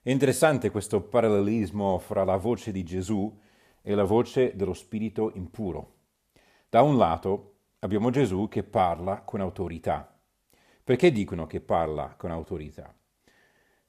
È interessante questo parallelismo fra la voce di Gesù e la voce dello spirito impuro. Da un lato abbiamo Gesù che parla con autorità. Perché dicono che parla con autorità?